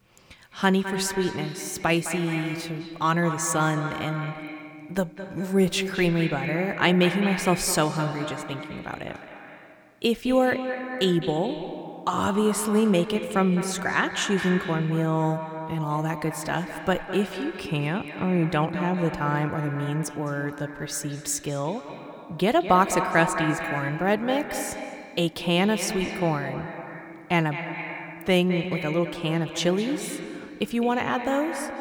Honey for sweetness, spicy to honor the sun and the rich creamy butter. I'm making myself so hungry just thinking about it. If you are able, obviously make it from scratch using cornmeal and all that good stuff. But if you can't, or you don't have the time, or the means, or the perceived skill, get a box of Krusty's cornbread mix, a can of sweet corn, and a thing like a little can of chilies if you want to add those.